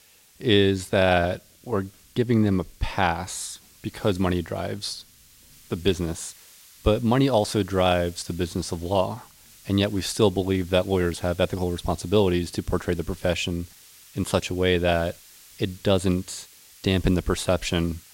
is that we're giving them a pass. Because money drives the business, but money also drives the business of law. And yet, we still believe that lawyers have ethical responsibilities to portray the profession in such a way that it doesn't dampen the perception,